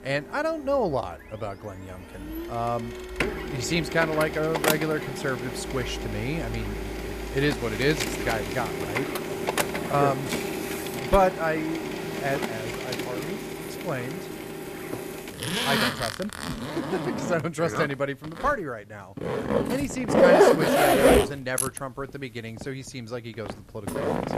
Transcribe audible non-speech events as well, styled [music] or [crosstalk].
And I don't know a lot about Glenn Youngkin. Um, he seems kind of like a regular conservative squish to me. I mean, he, it, it is what it is. It's the guy we got, right? Sure. Um, but I, as, as I've already explained. I don't trust him because [laughs] I don't trust yeah. anybody from the party right now, and he seems kind of squishy. I know he was a never Trumper at the beginning, so he seems like he goes with the political winds.